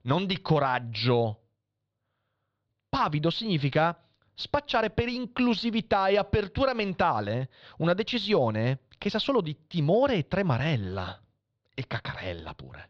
non di coraggio. Pavido significa spacciare per inclusività e apertura mentale una decisione che sa solo di timore e tremarella. E cacarella pure.